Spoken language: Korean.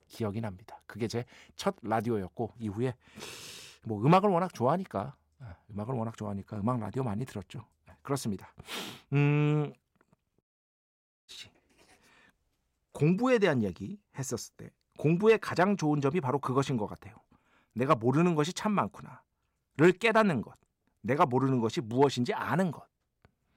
기억이 납니다. 그게 제첫 라디오였고 이후에 뭐 음악을 워낙 좋아하니까 음악을 워낙 좋아하니까 음악 라디오 많이 들었죠. 그렇습니다. 음. 씨. 공부에 대한 얘기 했었을 때 공부의 가장 좋은 점이 바로 그것인 것 같아요. 내가 모르는 것이 참 많구나를 깨닫는 것. 내가 모르는 것이 무엇인지 아는 것.